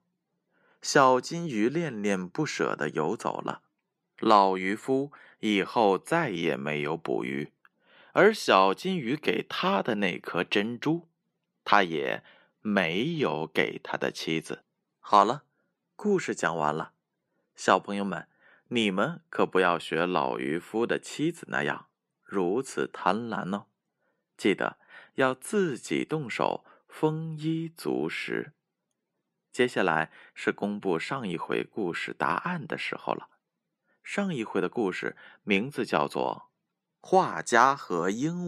。小金鱼恋恋不舍地游走了。老渔夫以后再也没有捕鱼，而小金鱼给他的那颗珍珠，他也没有给他的妻子。好了，故事讲完了，小朋友们，你们可不要学老渔夫的妻子那样如此贪婪哦！记得要自己动手，丰衣足食。接下来是公布上一回故事答案的时候了。上一回的故事名字叫做《画家和鹦